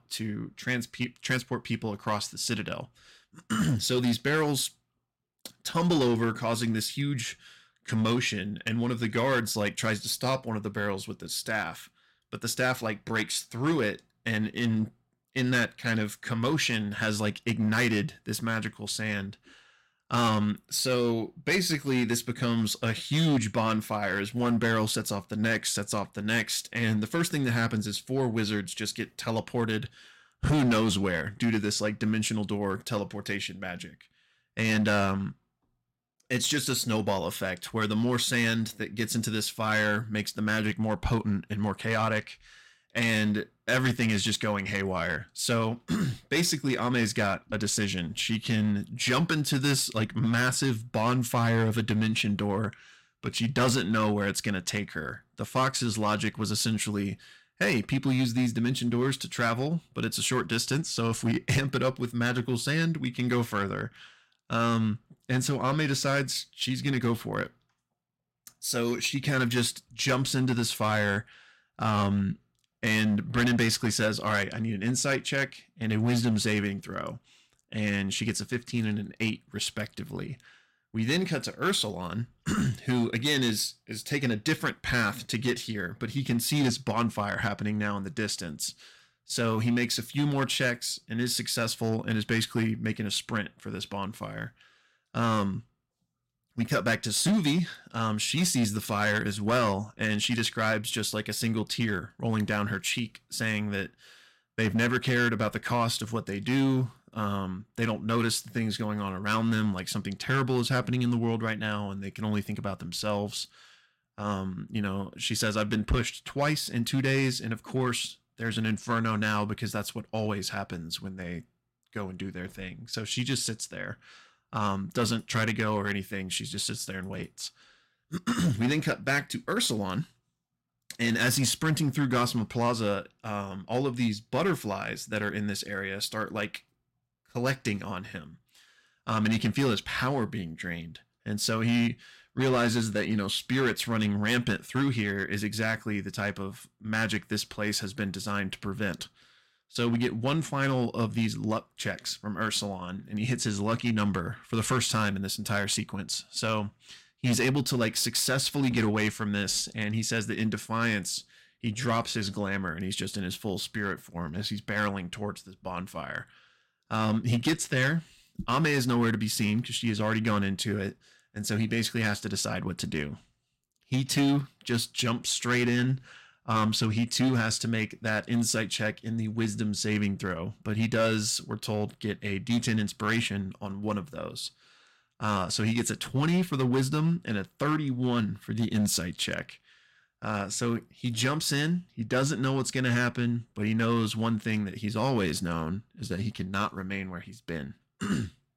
to trans- transport people across the citadel. so these barrels tumble over, causing this huge commotion and one of the guards like tries to stop one of the barrels with his staff but the staff like breaks through it and in in that kind of commotion has like ignited this magical sand um so basically this becomes a huge bonfire as one barrel sets off the next sets off the next and the first thing that happens is four wizards just get teleported who knows where due to this like dimensional door teleportation magic and um it's just a snowball effect where the more sand that gets into this fire makes the magic more potent and more chaotic, and everything is just going haywire. So basically, Ame's got a decision. She can jump into this like massive bonfire of a dimension door, but she doesn't know where it's going to take her. The fox's logic was essentially hey, people use these dimension doors to travel, but it's a short distance. So if we amp it up with magical sand, we can go further. Um, and so Ame decides she's gonna go for it. So she kind of just jumps into this fire um, and Brennan basically says, all right, I need an insight check and a wisdom saving throw. And she gets a 15 and an eight respectively. We then cut to Ursulon, who again is is taking a different path to get here, but he can see this bonfire happening now in the distance. So he makes a few more checks and is successful and is basically making a sprint for this bonfire. Um we cut back to Suvi, um she sees the fire as well and she describes just like a single tear rolling down her cheek saying that they've never cared about the cost of what they do. Um they don't notice the things going on around them like something terrible is happening in the world right now and they can only think about themselves. Um you know, she says I've been pushed twice in 2 days and of course there's an inferno now because that's what always happens when they go and do their thing. So she just sits there. Um, doesn't try to go or anything. She just sits there and waits. we then cut back to Ursulon. and as he's sprinting through Gossama Plaza, um, all of these butterflies that are in this area start like collecting on him. Um, and he can feel his power being drained. And so he realizes that you know spirits running rampant through here is exactly the type of magic this place has been designed to prevent so we get one final of these luck checks from ursulon and he hits his lucky number for the first time in this entire sequence so he's able to like successfully get away from this and he says that in defiance he drops his glamour and he's just in his full spirit form as he's barreling towards this bonfire um, he gets there ame is nowhere to be seen because she has already gone into it and so he basically has to decide what to do he too just jumps straight in um, so he too has to make that insight check in the wisdom saving throw. But he does, we're told, get a D10 inspiration on one of those. Uh, so he gets a 20 for the wisdom and a 31 for the insight check. Uh, so he jumps in. He doesn't know what's going to happen, but he knows one thing that he's always known is that he cannot remain where he's been.